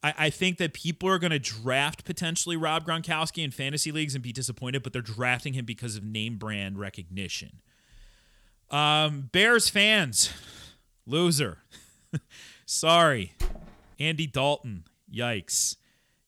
i think that people are going to draft potentially rob gronkowski in fantasy leagues and be disappointed but they're drafting him because of name brand recognition um, bears fans loser sorry andy dalton yikes